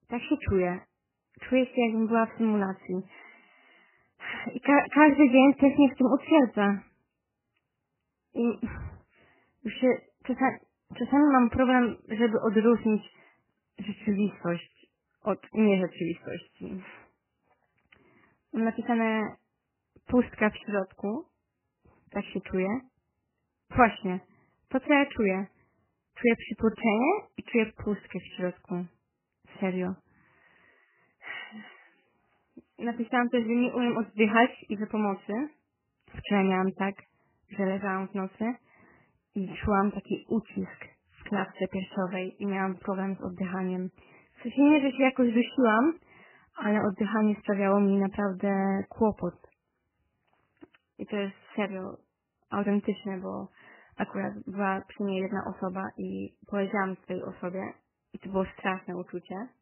tak się czuję. Czuję się, jakbym była w symulacji. I ka- każdy dzień też mnie w tym utwierdza. I już się. Czasami, czasami mam problem, żeby odróżnić rzeczywistość od nierzeczywistości. Mam napisane pustka w środku. Tak się czuję. Właśnie to, co ja czuję. Czuję przytłoczenie i czuję pustkę w środku. Serio. Napisałam też, że nie umiem oddychać i że pomocy. Wczoraj miałam tak, że leżałam w nocy i czułam taki ucisk w klatce piersiowej i miałam problem z oddychaniem. W sensie nie, że się jakoś dusiłam ale oddychanie sprawiało mi naprawdę kłopot. I to jest serio autentyczne, bo akurat była przy mnie jedna osoba i powiedziałam tej osobie i to było straszne uczucie.